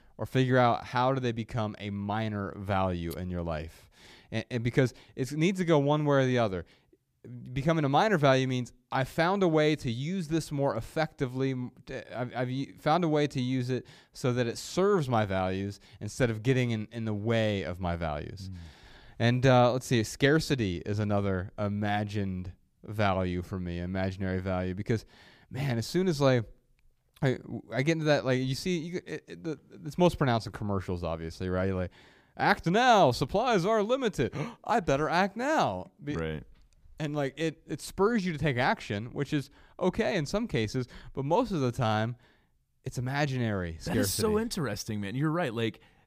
Or figure out how do they become a minor value in your life, and, and because it needs to go one way or the other, becoming a minor value means I found a way to use this more effectively. I've, I've found a way to use it so that it serves my values instead of getting in, in the way of my values. Mm. And uh, let's see, scarcity is another imagined value for me, imaginary value because, man, as soon as I like, I, I get into that like you see you, it, it, it's most pronounced in commercials, obviously, right? You're like, act now, supplies are limited. I better act now. Be, right. And like it, it spurs you to take action, which is okay in some cases, but most of the time it's imaginary that scarcity. That is so interesting, man. You're right. Like